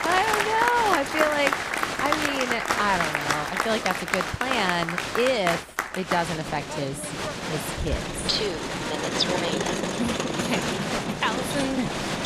I don't know. I feel like, I mean, I don't know. I feel like that's a good plan if it doesn't affect his his kids. Two minutes remaining. Okay, all right, Allison.